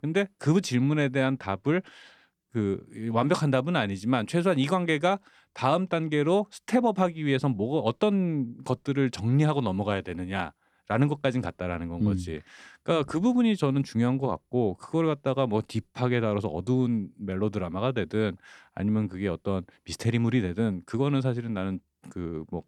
그 질문에 대한 답을 그 완벽한 답은 아니지만 최소한 이 관계가 다음 단계로 스텝업하기 위해서 뭐 어떤 것들을 정리하고 넘어가야 되느냐? 라는 것까지는 같다라는 건 거지. 음. 그니까그 부분이 저는 중요한 것 같고, 그걸 갖다가 뭐 딥하게 다뤄서 어두운 멜로드라마가 되든, 아니면 그게 어떤 미스테리물이 되든, 그거는 사실은 나는 그뭐